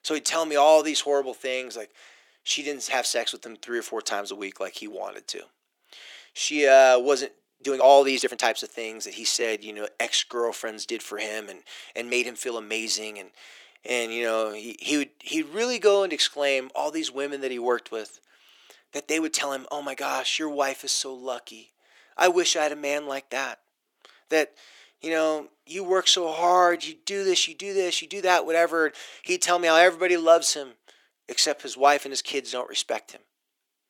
So he'd tell me all these horrible things, like she didn't have sex with him three or four times a week, like he wanted to. She uh, wasn't. Doing all these different types of things that he said, you know, ex-girlfriends did for him and, and made him feel amazing, and, and you know he, he would he'd really go and exclaim all these women that he worked with, that they would tell him, oh my gosh, your wife is so lucky, I wish I had a man like that, that you know you work so hard, you do this, you do this, you do that, whatever. He'd tell me how everybody loves him, except his wife and his kids don't respect him,